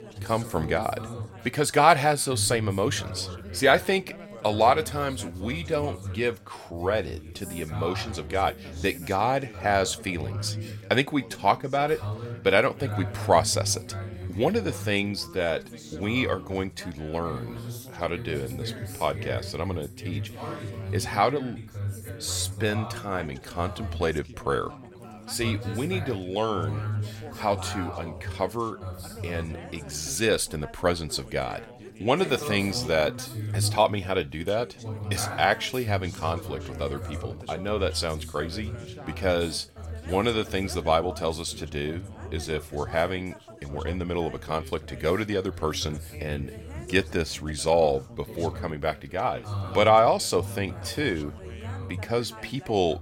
come from God because God has those same emotions. See, I think a lot of times we don't give credit to the emotions of God, that God has feelings. I think we talk about it, but I don't think we process it. One of the things that we are going to learn how to do in this Podcast that I'm going to teach is how to spend time in contemplative prayer. See, we need to learn how to uncover and exist in the presence of God. One of the things that has taught me how to do that is actually having conflict with other people. I know that sounds crazy because one of the things the Bible tells us to do is if we're having and we're in the middle of a conflict, to go to the other person and get this resolved before coming back to God. But I also think too because people